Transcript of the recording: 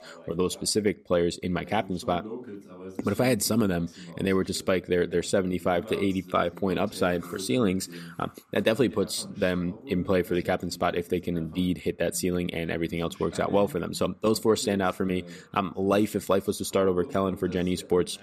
or those specific players in my captain spot. But if I had some of them and they were to spike their their seventy five to eighty five point upside for ceilings, um, that definitely puts them in play for the captain spot if they can indeed hit that ceiling and everything else works out well for them. So those four stand out for me. Um, life, if life was to start over, Kellen for Jenny Sports